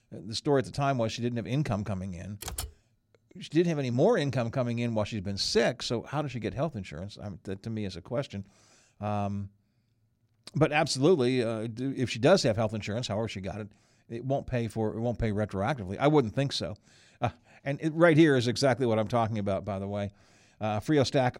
the story at the time was she didn't have income coming in. She didn't have any more income coming in while she's been sick. So how does she get health insurance? I mean, that to me is a question. Um, but absolutely, uh, if she does have health insurance, however she got it, it won't pay for. It won't pay retroactively. I wouldn't think so. Uh, and it, right here is exactly what I'm talking about. By the way, uh, Frio Stack